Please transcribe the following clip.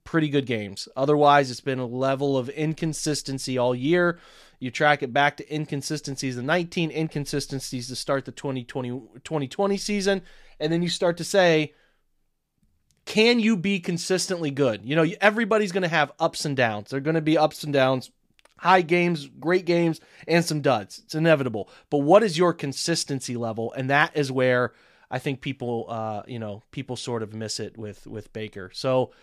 pretty good games. Otherwise it's been a level of inconsistency all year. You track it back to inconsistencies, the 19 inconsistencies to start the 2020, 2020 season. And then you start to say, can you be consistently good? You know, everybody's going to have ups and downs. They're going to be ups and downs high games, great games and some duds. It's inevitable. But what is your consistency level? And that is where I think people uh, you know, people sort of miss it with with Baker. So, uh